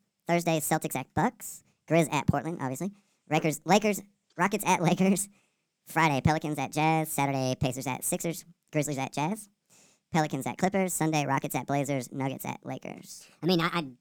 thursday, is celtics at bucks. grizz at portland, obviously. rakers, lakers rockets at lakers friday pelicans at jazz saturday pacers at sixers grizzlies at jazz pelicans at clippers sunday rockets at blazers nuggets at lakers i mean i, I